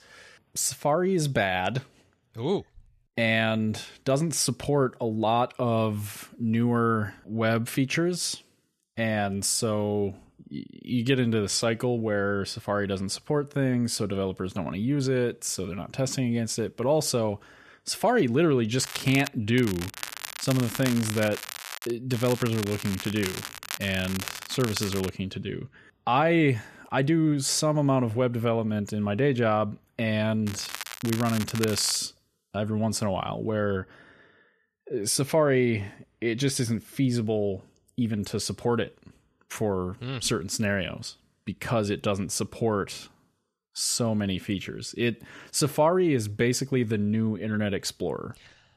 Safari is bad. Ooh. And doesn't support a lot of newer web features. And so. You get into the cycle where Safari doesn't support things, so developers don't want to use it, so they're not testing against it. But also, Safari literally just can't do some of the things that developers are looking to do and services are looking to do. I, I do some amount of web development in my day job, and we run into this every once in a while where Safari, it just isn't feasible even to support it for mm. certain scenarios because it doesn't support so many features. It Safari is basically the new internet Explorer.